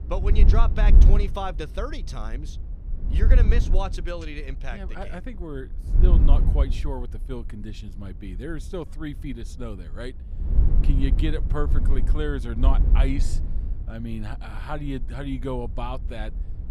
but when you drop back 25 to 30 times you're going to miss watts ability to impact yeah, the game i think we're still not quite sure what the field conditions might be there's still three feet of snow there right can you get it perfectly clear is there not ice i mean h- how do you how do you go about that